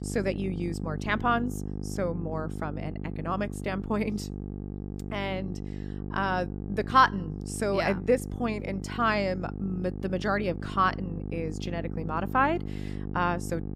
so that you use more tampons. So more from an economic standpoint, and. Uh, the cotton so yeah. at this point in time ma- the majority of cotton is genetically modified uh, so